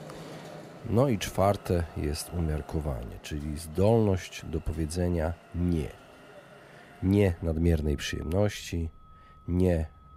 No, i czwarte jest umiarkowanie, czyli zdolność do powiedzenia nie. Nie nadmiernej przyjemności, nie